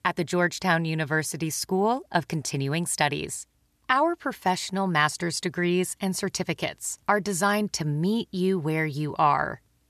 at the Georgetown University School of Continuing Studies. Our professional master's degrees and certificates are designed to meet you where you are